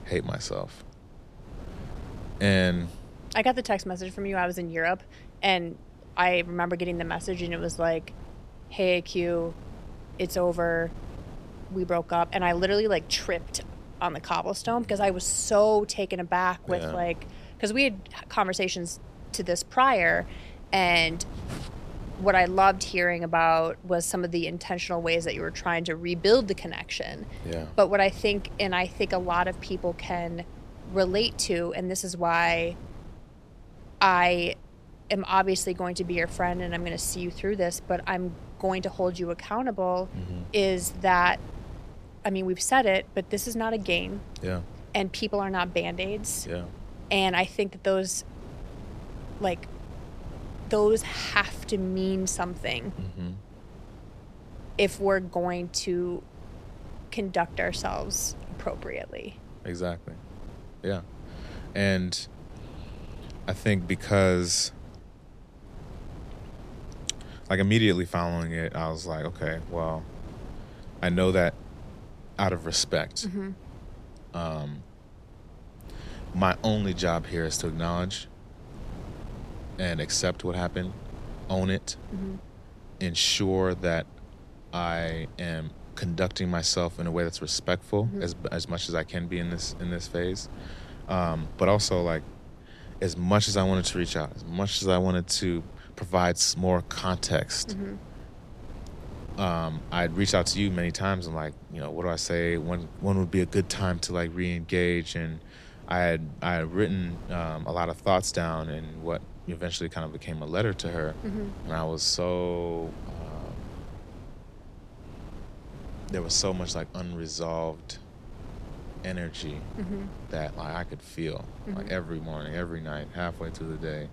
hate myself. And I got the text message from you. I was in Europe and I remember getting the message, and it was like, Hey, AQ, it's over. We broke up. And I literally like tripped on the cobblestone Mm -hmm. because I was so taken aback with like, because we had conversations. This prior, and what I loved hearing about was some of the intentional ways that you were trying to rebuild the connection. Yeah, but what I think, and I think a lot of people can relate to, and this is why I am obviously going to be your friend and I'm going to see you through this, but I'm going to hold you accountable. Mm -hmm. Is that I mean, we've said it, but this is not a game, yeah, and people are not band aids, yeah, and I think that those like those have to mean something mm-hmm. if we're going to conduct ourselves appropriately exactly yeah and i think because like immediately following it i was like okay well i know that out of respect mm-hmm. um my only job here is to acknowledge and accept what happened, own it, mm-hmm. ensure that I am conducting myself in a way that's respectful mm-hmm. as as much as I can be in this in this phase. Um, but also like as much as I wanted to reach out, as much as I wanted to provide more context, mm-hmm. um, I'd reach out to you many times and like, you know, what do I say? When when would be a good time to like re-engage? And I had I had written um, a lot of thoughts down and what eventually kind of became a letter to her mm-hmm. and i was so um, there was so much like unresolved energy mm-hmm. that like i could feel mm-hmm. like every morning every night halfway through the day